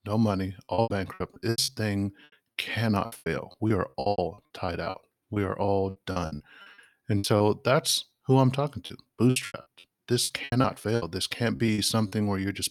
No money, all bankrupt. This thing cannot fail. We are all tied out, we are all done and so that's who i'm talking to bootstrapped this cannot fail this can't be something where you're just